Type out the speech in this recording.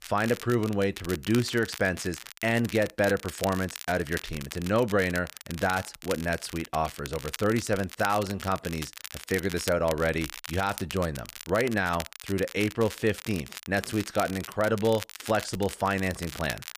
Find a proven way to reduce your expenses and get better performance out of your team. It's a no-brainer, and that's what NetSuite offers. Over 37,000 companies have figured this out already. You have to join them. Right now, through to April 15th, NetSuite's got an incredible, flexible financing plan.